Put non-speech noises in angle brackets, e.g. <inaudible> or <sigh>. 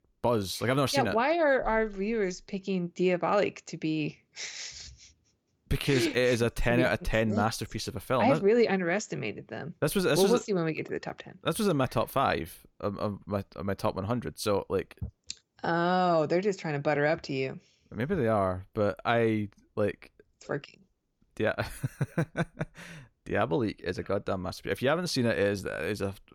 buzz. Like I've never yeah, seen it. Why are our viewers picking Diabolic to be? Because it is a ten <laughs> out of ten masterpiece of a film. I've really underestimated them. This was. This we'll was we'll a... see when we get to the top ten. This was in my top five of, of, my, of my top one hundred. So like. Oh, they're just trying to butter up to you. Maybe they are, but I, like... It's working. Yeah. <laughs> Diabolique is a goddamn masterpiece. If you haven't seen it, it is, it is a